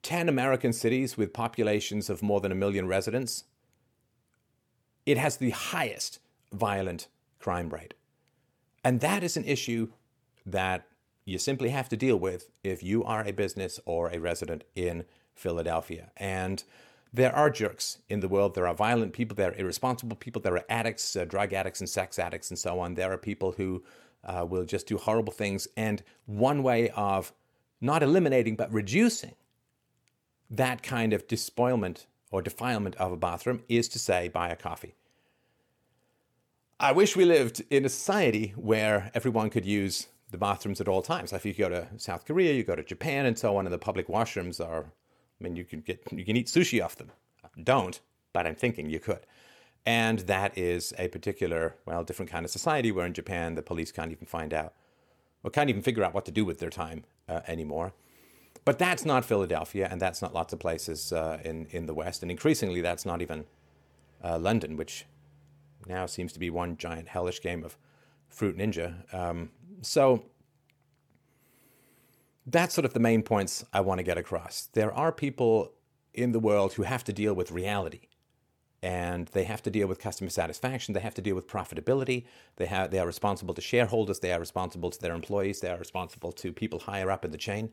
10 American cities with populations of more than a million residents, it has the highest violent crime rate. And that is an issue that you simply have to deal with if you are a business or a resident in Philadelphia. And... There are jerks in the world. There are violent people. There are irresponsible people. There are addicts, uh, drug addicts, and sex addicts, and so on. There are people who uh, will just do horrible things. And one way of not eliminating, but reducing that kind of despoilment or defilement of a bathroom is to say, buy a coffee. I wish we lived in a society where everyone could use the bathrooms at all times. Like if you go to South Korea, you go to Japan, and so on, and the public washrooms are. I mean, you can get you can eat sushi off them. Don't, but I'm thinking you could, and that is a particular, well, different kind of society where in Japan the police can't even find out or can't even figure out what to do with their time uh, anymore. But that's not Philadelphia, and that's not lots of places uh, in in the West, and increasingly that's not even uh, London, which now seems to be one giant hellish game of fruit ninja. Um, so. That's sort of the main points I want to get across. There are people in the world who have to deal with reality. And they have to deal with customer satisfaction. They have to deal with profitability. They, have, they are responsible to shareholders. They are responsible to their employees. They are responsible to people higher up in the chain.